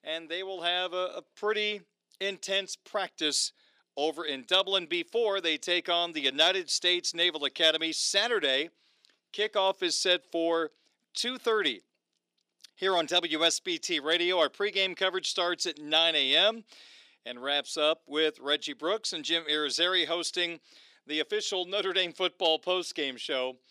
and they will have a, a pretty intense practice over in dublin before they take on the united states naval academy saturday kickoff is set for 2.30 here on WSBT Radio, our pregame coverage starts at 9 a.m. and wraps up with Reggie Brooks and Jim Irizarry hosting the official Notre Dame Football postgame show